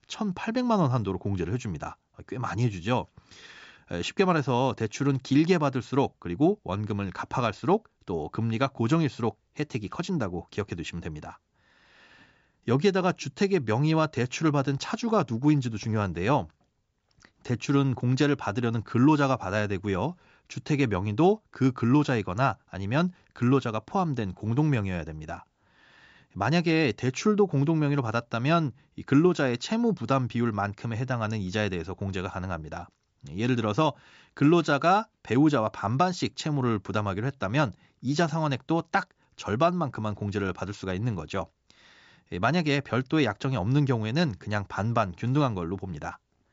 1800만원 한도로 공제를 해줍니다. 꽤 많이 해주죠. 쉽게 말해서 대출은 길게 받을수록 그리고 원금을 갚아갈수록 또 금리가 고정일수록 혜택이 커진다고 기억해 두시면 됩니다. 여기에다가 주택의 명의와 대출을 받은 차주가 누구인지도 중요한데요. 대출은 공제를 받으려는 근로자가 받아야 되고요. 주택의 명의도 그 근로자이거나 아니면 근로자가 포함된 공동명의여야 됩니다. 만약에 대출도 공동명의로 받았다면 근로자의 채무 부담 비율만큼에 해당하는 이자에 대해서 공제가 가능합니다. 예를 들어서 근로자가 배우자와 반반씩 채무를 부담하기로 했다면 이자상환액도 딱 절반만큼만 공제를 받을 수가 있는 거죠 만약에 별도의 약정이 없는 경우에는 그냥 반반 균등한 걸로 봅니다